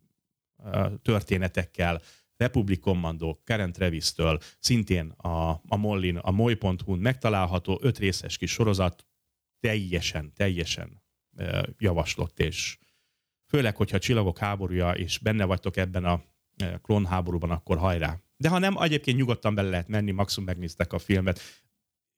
történetekkel, republikonmandó Kerem trevis szintén a, a moly.hu-n a megtalálható ötrészes kis sorozat, teljesen, teljesen javaslott, és főleg, hogyha csillagok háborúja, és benne vagytok ebben a klón háborúban, akkor hajrá. De ha nem, egyébként nyugodtan bele lehet menni, maximum megnéztek a filmet.